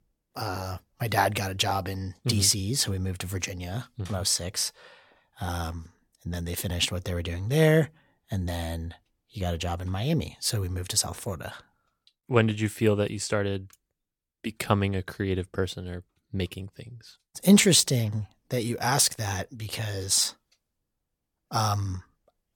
uh my dad got a job in DC, mm-hmm. so we moved to Virginia mm-hmm. when I was 6. Um and then they finished what they were doing there and then he got a job in Miami, so we moved to South Florida. When did you feel that you started becoming a creative person or making things? It's interesting that you ask that because um